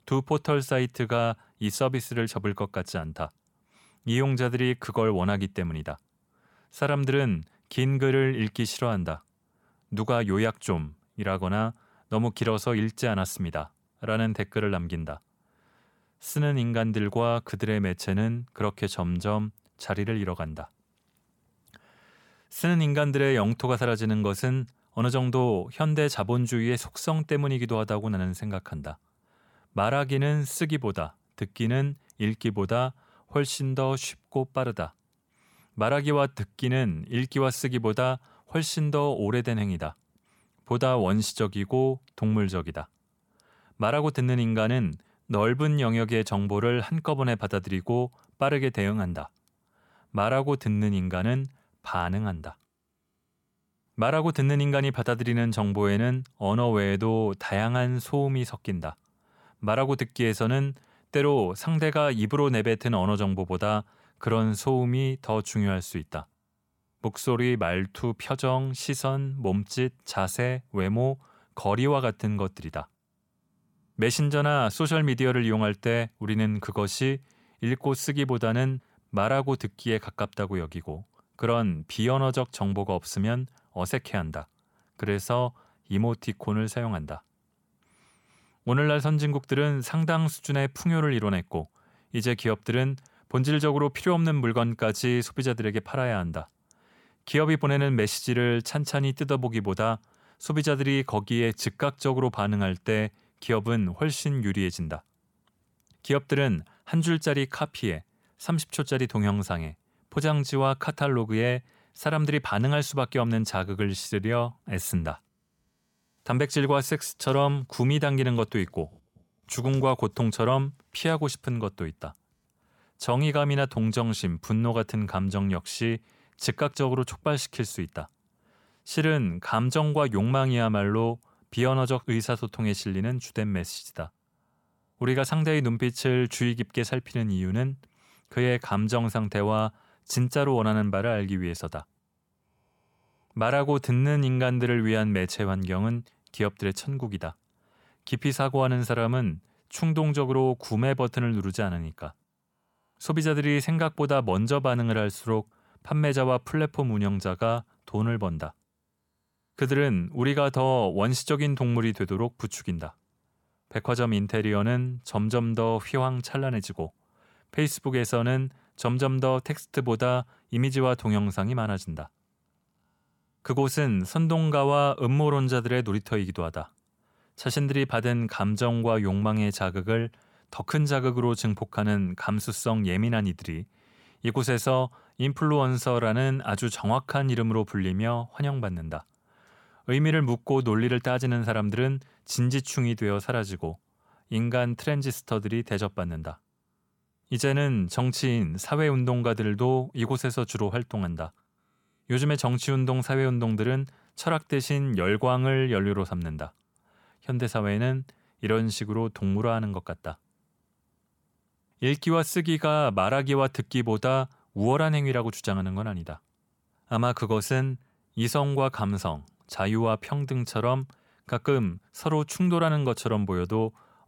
두 포털 사이트가 이 서비스를 접을 것 같지 않다. 이용자들이 그걸 원하기 때문이다. 사람들은 긴 글을 읽기 싫어한다. 누가 요약 좀. 이라거나, 너무 길어서 읽지 않았습니다. 라는 댓글을 남긴다. 쓰는 인간들과 그들의 매체는 그렇게 점점 자리를 잃어간다. 쓰는 인간들의 영토가 사라지는 것은 어느 정도 현대 자본주의의 속성 때문이기도 하다고 나는 생각한다. 말하기는 쓰기보다, 듣기는 읽기보다 훨씬 더 쉽고 빠르다. 말하기와 듣기는 읽기와 쓰기보다 훨씬 더 오래된 행위다. 보다 원시적이고 동물적이다. 말하고 듣는 인간은 넓은 영역의 정보를 한꺼번에 받아들이고 빠르게 대응한다. 말하고 듣는 인간은 반응한다. 말하고 듣는 인간이 받아들이는 정보에는 언어 외에도 다양한 소음이 섞인다. 말하고 듣기에서는 때로 상대가 입으로 내뱉은 언어 정보보다 그런 소음이 더 중요할 수 있다. 목소리, 말투, 표정, 시선, 몸짓, 자세, 외모, 거리와 같은 것들이다. 메신저나 소셜미디어를 이용할 때 우리는 그것이 읽고 쓰기보다는 말하고 듣기에 가깝다고 여기고 그런 비언어적 정보가 없으면 어색해한다. 그래서 이모티콘을 사용한다. 오늘날 선진국들은 상당 수준의 풍요를 이뤄냈고 이제 기업들은 본질적으로 필요 없는 물건까지 소비자들에게 팔아야 한다. 기업이 보내는 메시지를 찬찬히 뜯어보기보다 소비자들이 거기에 즉각적으로 반응할 때 기업은 훨씬 유리해진다. 기업들은 한 줄짜리 카피에 30초짜리 동영상에 포장지와 카탈로그에 사람들이 반응할 수밖에 없는 자극을 시들여 애쓴다. 단백질과 섹스처럼 구미당기는 것도 있고 죽음과 고통처럼 피하고 싶은 것도 있다. 정의감이나 동정심, 분노 같은 감정 역시 즉각적으로 촉발시킬 수 있다. 실은 감정과 욕망이야말로 비언어적 의사소통에 실리는 주된 메시지다. 우리가 상대의 눈빛을 주의 깊게 살피는 이유는 그의 감정 상태와 진짜로 원하는 바를 알기 위해서다. 말하고 듣는 인간들을 위한 매체 환경은 기업들의 천국이다. 깊이 사고하는 사람은 충동적으로 구매 버튼을 누르지 않으니까. 소비자들이 생각보다 먼저 반응을 할수록 판매자와 플랫폼 운영자가 돈을 번다. 그들은 우리가 더 원시적인 동물이 되도록 부추긴다. 백화점 인테리어는 점점 더 휘황찬란해지고 페이스북에서는 점점 더 텍스트보다 이미지와 동영상이 많아진다. 그곳은 선동가와 음모론자들의 놀이터이기도 하다. 자신들이 받은 감정과 욕망의 자극을 더큰 자극으로 증폭하는 감수성 예민한 이들이 이곳에서 인플루언서라는 아주 정확한 이름으로 불리며 환영받는다. 의미를 묻고 논리를 따지는 사람들은 진지충이 되어 사라지고 인간 트랜지스터들이 대접받는다. 이제는 정치인, 사회 운동가들도 이곳에서 주로 활동한다. 요즘의 정치 운동, 사회 운동들은 철학 대신 열광을 연료로 삼는다. 현대 사회는 이런 식으로 동물화하는 것 같다. 읽기와 쓰기가 말하기와 듣기보다 우월한 행위라고 주장하는 건 아니다. 아마 그것은 이성과 감성, 자유와 평등처럼 가끔 서로 충돌하는 것처럼 보여도